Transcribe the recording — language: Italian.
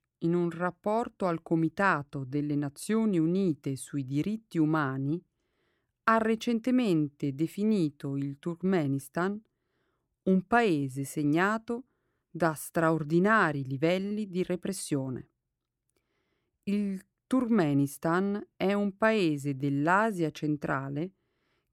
in un rapporto al Comitato delle Nazioni Unite sui diritti umani, ha recentemente definito il Turkmenistan un paese segnato da straordinari livelli di repressione. Il Turkmenistan è un paese dell'Asia centrale